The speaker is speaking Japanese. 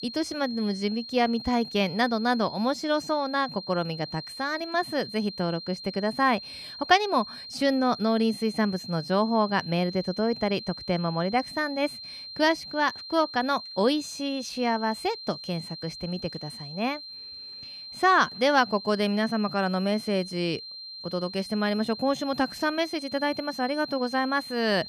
糸島での地引き網体験などなど、面白そうな試みがたくさんあります。ぜひ登録してください。他にも、旬の農林水産物の情報がメールで届いたり、特典も盛りだくさんです。詳しくは、福岡の美味しい幸せと検索してみてくださいね。さあ、では、ここで皆様からのメッセージ。お届けしてまいりましょう今週もたくさんメッセージいただいてますありがとうございます